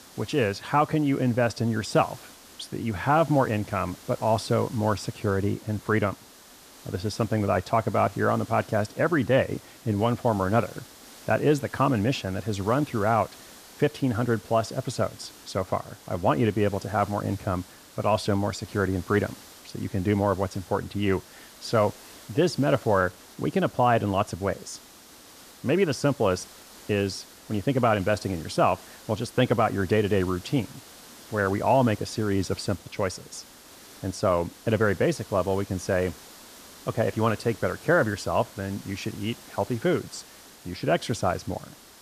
which is how can you invest in yourself? So, that you have more income, but also more security and freedom. Now, this is something that I talk about here on the podcast every day in one form or another. That is the common mission that has run throughout 1500 plus episodes so far. I want you to be able to have more income, but also more security and freedom so you can do more of what's important to you. So, this metaphor, we can apply it in lots of ways. Maybe the simplest is when you think about investing in yourself, well, just think about your day to day routine. Where we all make a series of simple choices. And so, at a very basic level, we can say, okay, if you want to take better care of yourself, then you should eat healthy foods. You should exercise more.